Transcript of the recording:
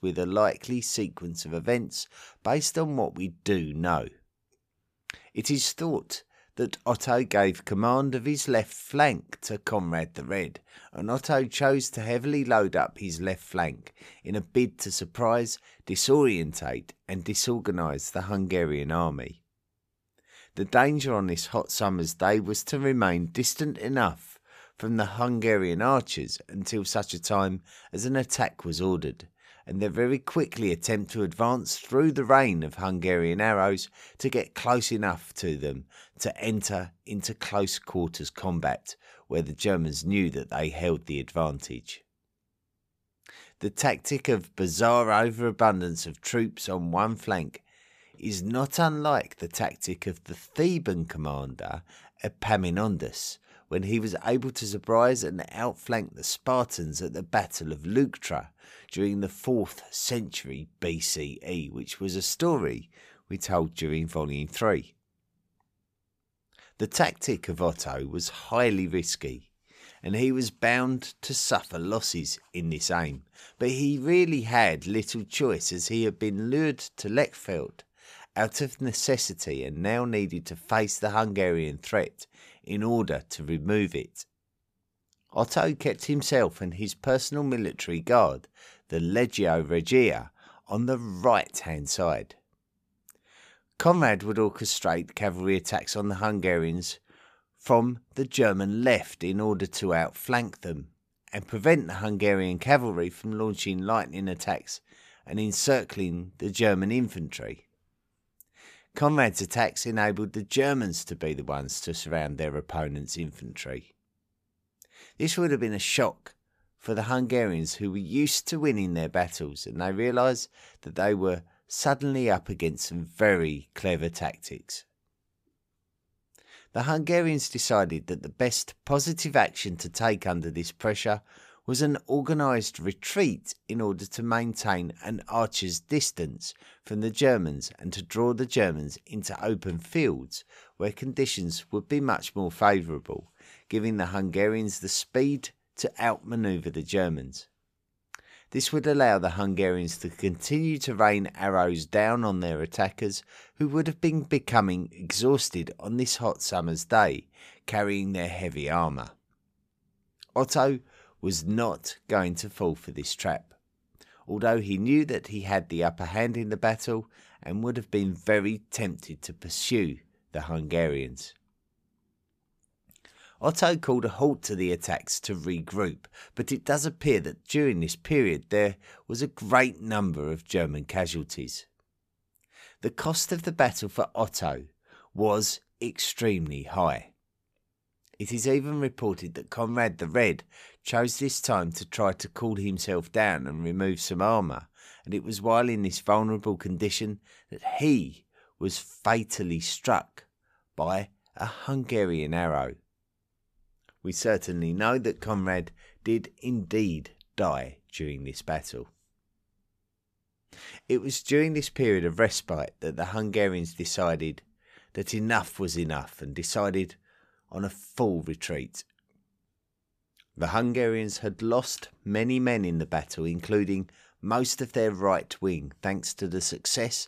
with a likely sequence of events based on what we do know. it is thought that otto gave command of his left flank to comrade the red and otto chose to heavily load up his left flank in a bid to surprise disorientate and disorganize the hungarian army. The danger on this hot summer's day was to remain distant enough from the Hungarian archers until such a time as an attack was ordered, and then very quickly attempt to advance through the rain of Hungarian arrows to get close enough to them to enter into close quarters combat where the Germans knew that they held the advantage. The tactic of bizarre overabundance of troops on one flank. Is not unlike the tactic of the Theban commander Epaminondas when he was able to surprise and outflank the Spartans at the Battle of Leuctra during the 4th century BCE, which was a story we told during Volume 3. The tactic of Otto was highly risky and he was bound to suffer losses in this aim, but he really had little choice as he had been lured to Lechfeld. Out of necessity, and now needed to face the Hungarian threat in order to remove it. Otto kept himself and his personal military guard, the Legio Regia, on the right hand side. Conrad would orchestrate cavalry attacks on the Hungarians from the German left in order to outflank them and prevent the Hungarian cavalry from launching lightning attacks and encircling the German infantry. Conrad's attacks enabled the Germans to be the ones to surround their opponents' infantry. This would have been a shock for the Hungarians who were used to winning their battles and they realized that they were suddenly up against some very clever tactics. The Hungarians decided that the best positive action to take under this pressure. Was an organized retreat in order to maintain an archers' distance from the Germans and to draw the Germans into open fields where conditions would be much more favorable, giving the Hungarians the speed to outmaneuver the Germans. This would allow the Hungarians to continue to rain arrows down on their attackers who would have been becoming exhausted on this hot summer's day carrying their heavy armor. Otto was not going to fall for this trap, although he knew that he had the upper hand in the battle and would have been very tempted to pursue the Hungarians. Otto called a halt to the attacks to regroup, but it does appear that during this period there was a great number of German casualties. The cost of the battle for Otto was extremely high. It is even reported that Conrad the Red chose this time to try to cool himself down and remove some armour, and it was while in this vulnerable condition that he was fatally struck by a Hungarian arrow. We certainly know that Conrad did indeed die during this battle. It was during this period of respite that the Hungarians decided that enough was enough and decided. On a full retreat. The Hungarians had lost many men in the battle, including most of their right wing, thanks to the success